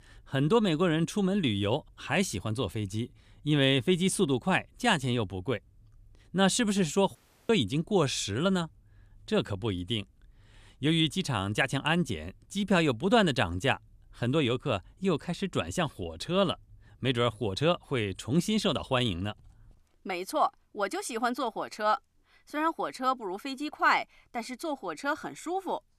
因为飞机速度快，价钱又不贵，那是不是说火车已经过时了呢？这可不一定。由于机场加强安检，机票又不断的涨价，很多游客又开始转向火车了。没准火车会重新受到欢迎呢。没错，我就喜欢坐火车。虽然火车不如飞机快，但是坐火车很舒服